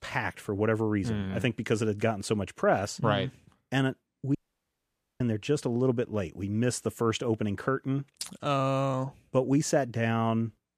packed for whatever reason. Mm. I think because it had gotten so much press. Right. And it, we in there just a little bit late. We missed the first opening curtain. Oh. But we sat down.